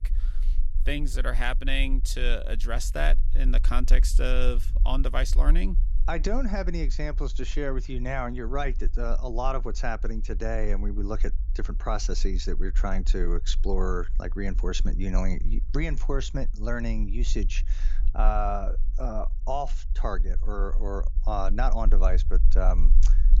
things that are happening to address that in the context of on device learning I don't have any examples to share with you now and you're right that uh, a lot of what's happening today and we, we look at different processes that we're trying to explore like reinforcement you know reinforcement learning usage uh, uh, off target or, or uh, not on device but um,